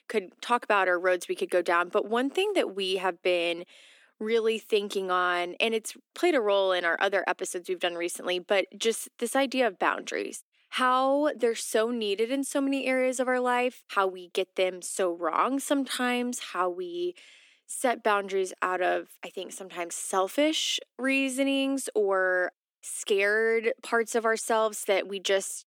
could talk about or roads we could go down. But one thing that we have been really thinking on, and it's played a role in our other episodes we've done recently, but just this idea of boundaries. How they're so needed in so many areas of our life, how we get them so wrong sometimes, how we set boundaries out of, I think, sometimes selfish reasonings or scared parts of ourselves that we just